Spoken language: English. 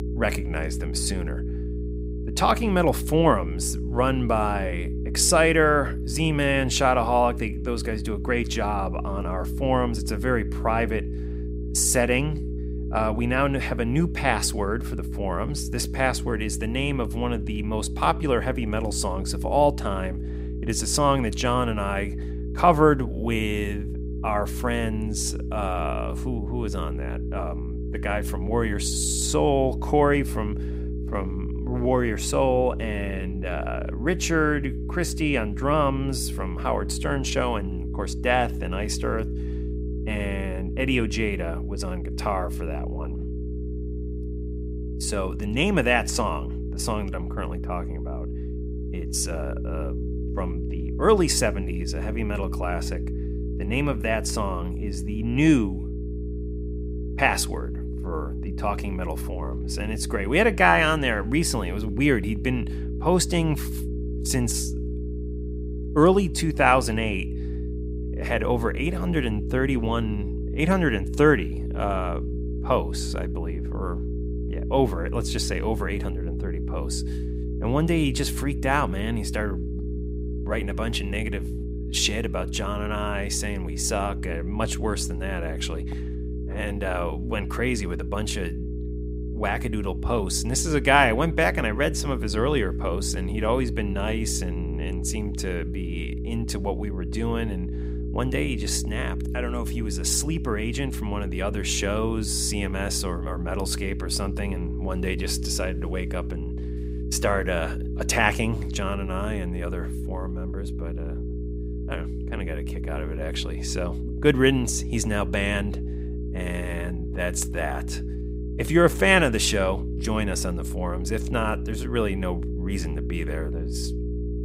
recognized them sooner. The Talking Metal forums run by Exciter, Z-Man, Shotaholic. they Those guys do a great job on our forums. It's a very private setting. Uh, we now have a new password for the forums. This password is the name of one of the most popular heavy metal songs of all time. It is a song that John and I covered with our friends. Uh, who was who on that? Um, the guy from Warrior Soul, Corey from. From Warrior Soul and uh, Richard Christie on drums from Howard Stern Show, and of course, Death and Iced Earth. And Eddie Ojeda was on guitar for that one. So, the name of that song, the song that I'm currently talking about, it's uh, uh, from the early 70s, a heavy metal classic. The name of that song is The New Password. For the talking metal forums and it's great we had a guy on there recently it was weird he'd been posting f- since early 2008 had over 831 830 uh, posts i believe or yeah over let's just say over 830 posts and one day he just freaked out man he started writing a bunch of negative shit about john and i saying we suck uh, much worse than that actually and uh, went crazy with a bunch of wackadoodle posts. And this is a guy, I went back and I read some of his earlier posts, and he'd always been nice and, and seemed to be into what we were doing. And one day he just snapped. I don't know if he was a sleeper agent from one of the other shows, CMS or, or Metalscape or something. And one day just decided to wake up and start uh, attacking John and I and the other forum members. But uh, I kind of got a kick out of it, actually. So good riddance. He's now banned. And that's that. If you're a fan of the show, join us on the forums. If not, there's really no reason to be there. There's